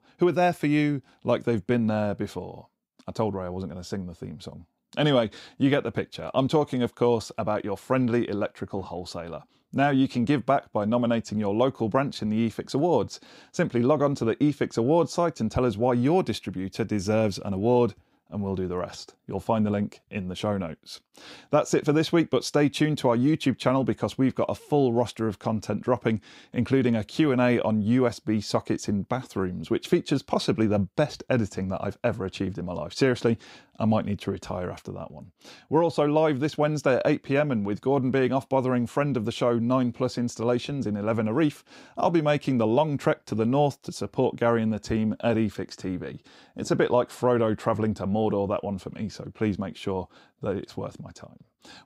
who are there for you like they've been there before. I told Ray I wasn't going to sing the theme song. Anyway, you get the picture. I'm talking, of course, about your friendly electrical wholesaler. Now you can give back by nominating your local branch in the eFIX Awards. Simply log on to the eFIX Awards site and tell us why your distributor deserves an award. And we'll do the rest. You'll find the link in the show notes. That's it for this week. But stay tuned to our YouTube channel because we've got a full roster of content dropping, including a Q and A on USB sockets in bathrooms, which features possibly the best editing that I've ever achieved in my life. Seriously, I might need to retire after that one. We're also live this Wednesday at 8 p.m. And with Gordon being off, bothering friend of the show nine plus installations in eleven A Reef, I'll be making the long trek to the north to support Gary and the team at Efix TV. It's a bit like Frodo traveling to. Or that one for me, so please make sure that it's worth my time.